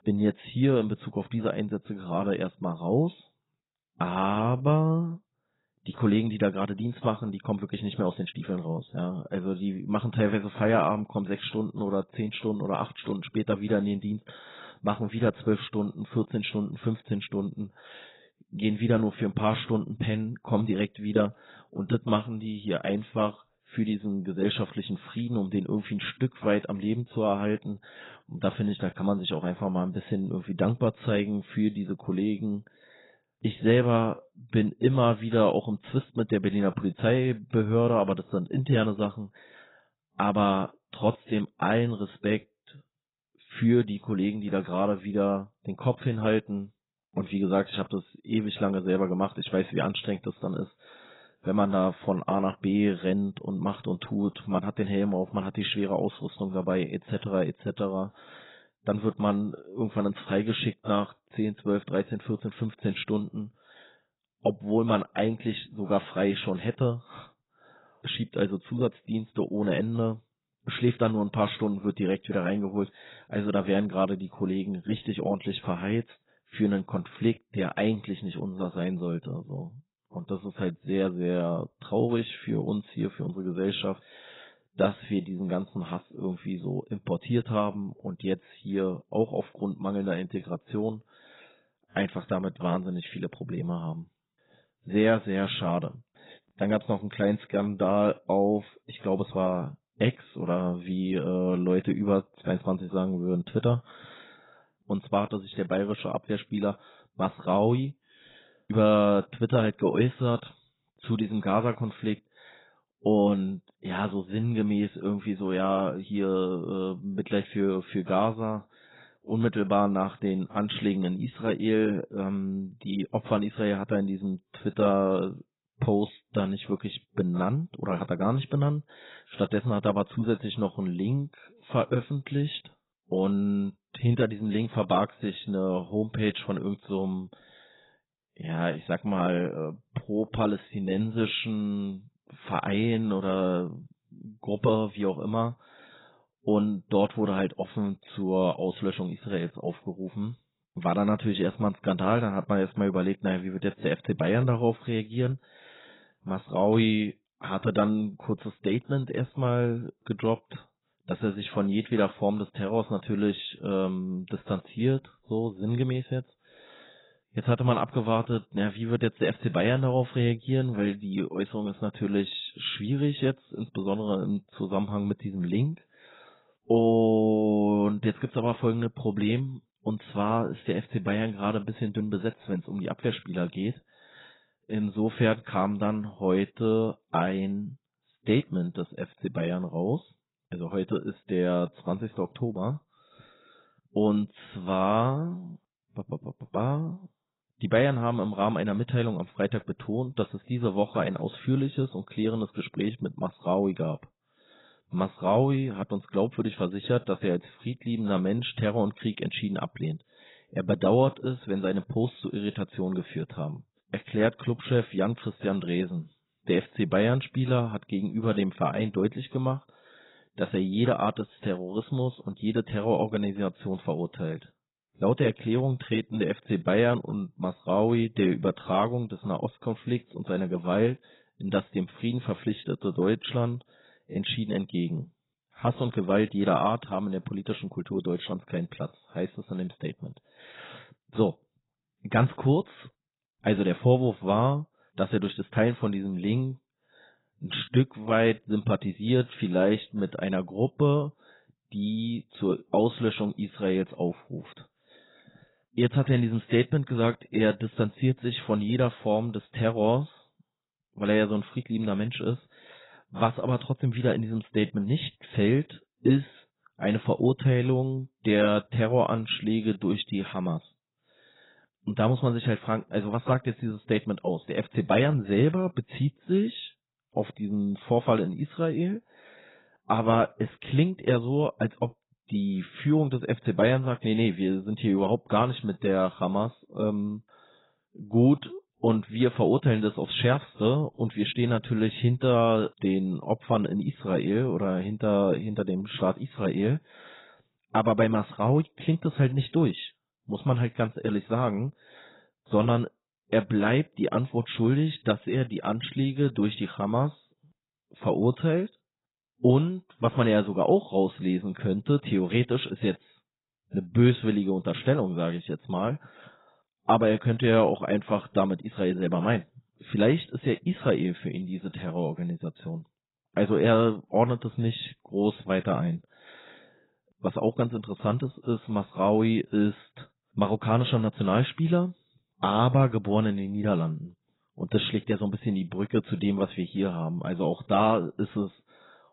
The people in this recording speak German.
Bin jetzt hier in Bezug auf diese Einsätze gerade erstmal raus. Aber die Kollegen, die da gerade Dienst machen, die kommen wirklich nicht mehr aus den Stiefeln raus. Ja, also die machen teilweise Feierabend, kommen sechs Stunden oder zehn Stunden oder acht Stunden später wieder in den Dienst, machen wieder zwölf Stunden, 14 Stunden, 15 Stunden. Gehen wieder nur für ein paar Stunden pennen, kommen direkt wieder. Und das machen die hier einfach für diesen gesellschaftlichen Frieden, um den irgendwie ein Stück weit am Leben zu erhalten. Und da finde ich, da kann man sich auch einfach mal ein bisschen irgendwie dankbar zeigen für diese Kollegen. Ich selber bin immer wieder auch im Zwist mit der Berliner Polizeibehörde, aber das sind interne Sachen. Aber trotzdem allen Respekt für die Kollegen, die da gerade wieder den Kopf hinhalten. Und wie gesagt, ich habe das ewig lange selber gemacht. Ich weiß, wie anstrengend das dann ist, wenn man da von A nach B rennt und macht und tut. Man hat den Helm auf, man hat die schwere Ausrüstung dabei, etc., etc. Dann wird man irgendwann ins Freigeschickt nach 10, 12, 13, 14, 15 Stunden, obwohl man eigentlich sogar frei schon hätte. Schiebt also Zusatzdienste ohne Ende, schläft dann nur ein paar Stunden, wird direkt wieder reingeholt. Also da werden gerade die Kollegen richtig ordentlich verheizt für einen Konflikt, der eigentlich nicht unser sein sollte. Also, und das ist halt sehr, sehr traurig für uns hier, für unsere Gesellschaft, dass wir diesen ganzen Hass irgendwie so importiert haben und jetzt hier auch aufgrund mangelnder Integration einfach damit wahnsinnig viele Probleme haben. Sehr, sehr schade. Dann gab es noch einen kleinen Skandal auf, ich glaube es war X oder wie äh, Leute über 22 sagen würden, Twitter. Und zwar hatte sich der bayerische Abwehrspieler Masraoui über Twitter halt geäußert zu diesem Gaza-Konflikt und ja, so sinngemäß irgendwie so, ja, hier äh, Mitleid für, für Gaza, unmittelbar nach den Anschlägen in Israel, ähm, die Opfer in Israel hat er in diesem Twitter-Post da nicht wirklich benannt oder hat er gar nicht benannt, stattdessen hat er aber zusätzlich noch einen Link veröffentlicht und hinter diesem Link verbarg sich eine Homepage von irgendeinem, so ja, ich sag mal, pro-palästinensischen Verein oder Gruppe, wie auch immer, und dort wurde halt offen zur Auslöschung Israels aufgerufen. War dann natürlich erstmal ein Skandal. Dann hat man erstmal überlegt, naja, wie wird jetzt der FC Bayern darauf reagieren? Masraui hatte dann ein kurzes Statement erstmal gedroppt dass er sich von jedweder Form des Terrors natürlich ähm, distanziert, so sinngemäß jetzt. Jetzt hatte man abgewartet, na, wie wird jetzt der FC Bayern darauf reagieren, weil die Äußerung ist natürlich schwierig jetzt, insbesondere im Zusammenhang mit diesem Link. Und jetzt gibt es aber folgende Problem. Und zwar ist der FC Bayern gerade ein bisschen dünn besetzt, wenn es um die Abwehrspieler geht. Insofern kam dann heute ein Statement des FC Bayern raus. Also heute ist der 20. Oktober. Und zwar. Die Bayern haben im Rahmen einer Mitteilung am Freitag betont, dass es diese Woche ein ausführliches und klärendes Gespräch mit Masraoui gab. Masraoui hat uns glaubwürdig versichert, dass er als friedliebender Mensch Terror und Krieg entschieden ablehnt. Er bedauert es, wenn seine Posts zu Irritationen geführt haben, erklärt Clubchef Jan Christian Dresen. Der FC Bayern-Spieler hat gegenüber dem Verein deutlich gemacht, dass er jede Art des Terrorismus und jede Terrororganisation verurteilt. Laut der Erklärung treten der FC Bayern und Masrawi der Übertragung des Nahostkonflikts und seiner Gewalt in das dem Frieden verpflichtete Deutschland entschieden entgegen. Hass und Gewalt jeder Art haben in der politischen Kultur Deutschlands keinen Platz, heißt es in dem Statement. So, ganz kurz, also der Vorwurf war, dass er durch das Teilen von diesem Link ein Stück weit sympathisiert vielleicht mit einer Gruppe, die zur Auslöschung Israels aufruft. Jetzt hat er in diesem Statement gesagt, er distanziert sich von jeder Form des Terrors, weil er ja so ein friedliebender Mensch ist. Was aber trotzdem wieder in diesem Statement nicht fällt, ist eine Verurteilung der Terroranschläge durch die Hamas. Und da muss man sich halt fragen, also was sagt jetzt dieses Statement aus? Der FC Bayern selber bezieht sich auf diesen Vorfall in Israel, aber es klingt eher so, als ob die Führung des FC Bayern sagt, nee, nee, wir sind hier überhaupt gar nicht mit der Hamas ähm, gut und wir verurteilen das aufs Schärfste und wir stehen natürlich hinter den Opfern in Israel oder hinter hinter dem Staat Israel. Aber bei Masrau klingt das halt nicht durch, muss man halt ganz ehrlich sagen, sondern er bleibt die Antwort schuldig, dass er die Anschläge durch die Hamas verurteilt und was man ja sogar auch rauslesen könnte, theoretisch ist jetzt eine böswillige Unterstellung, sage ich jetzt mal, aber er könnte ja auch einfach damit Israel selber meinen. Vielleicht ist ja Israel für ihn diese Terrororganisation. Also er ordnet es nicht groß weiter ein. Was auch ganz interessant ist, ist Masraoui ist marokkanischer Nationalspieler. Aber geboren in den Niederlanden. Und das schlägt ja so ein bisschen die Brücke zu dem, was wir hier haben. Also auch da ist es